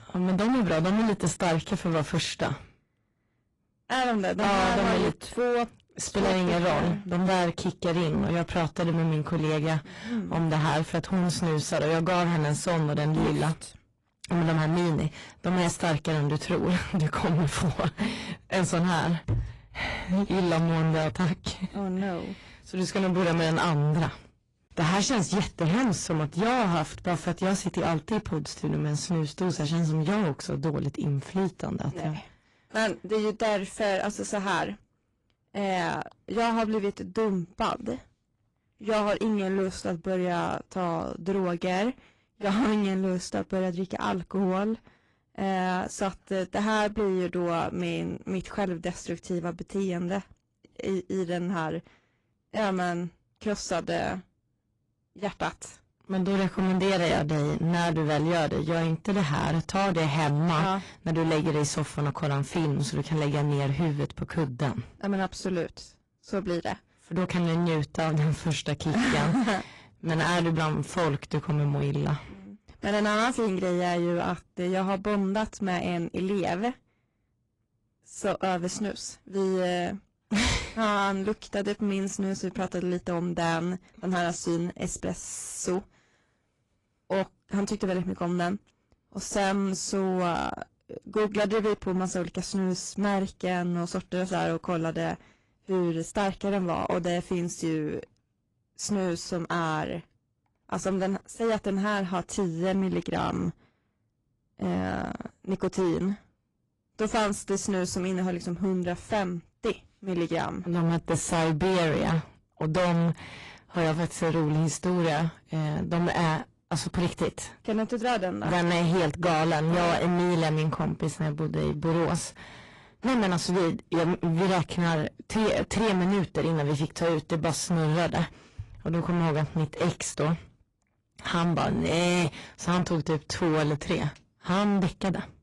Ja, men De är bra, de är lite starka för var första. Är de det? Den ja, här de har är ju lite, två. Spelar två ingen pickar. roll, de där kickar in. Och jag pratade med min kollega mm. om det här, för att hon snusar. Och jag gav henne en sån och den lilla. Ja, de här mini, de är starkare än du tror. Du kommer få en sån här illamående attack. Oh, no. Så du ska nog börja med den andra. Det här känns jättehemskt som att jag har haft, bara för att jag sitter alltid i poddstudion med en så känns som jag också dåligt inflytande. Att jag... Men det är ju därför, alltså så här, eh, jag har blivit dumpad, jag har ingen lust att börja ta droger, jag har ingen lust att börja dricka alkohol, eh, så att eh, det här blir ju då min, mitt självdestruktiva beteende i, i den här ja, men, krossade Hjärtat. Men då rekommenderar jag dig, när du väl gör det, gör inte det här. Ta det hemma ja. när du lägger dig i soffan och kollar en film så du kan lägga ner huvudet på kudden. Ja men absolut, så blir det. För då kan du njuta av den första kicken. men är du bland folk, du kommer må illa. Men en annan fin grej är ju att jag har bondat med en elev. Så över snus. ja, han luktade på min snus och vi pratade lite om den. Den här asyn, espresso. och Han tyckte väldigt mycket om den. och Sen så googlade vi på massa olika snusmärken och sorter och så här och kollade hur starka de var. Och det finns ju snus som är... alltså om den, Säg att den här har 10 milligram eh, nikotin. Då fanns det snus som innehöll liksom 150 Milligram. De heter Siberia. Och de har jag faktiskt en rolig historia. De är, alltså på riktigt. Kan du inte dra den då? Den är helt galen. Ja. Jag och Emilia, min kompis, när jag bodde i Borås. Nej men alltså vi, vi räknar tre, tre minuter innan vi fick ta ut. Det bara snurrade. Och då kommer jag ihåg att mitt ex då. Han bara nej. Så han tog typ två eller tre. Han däckade.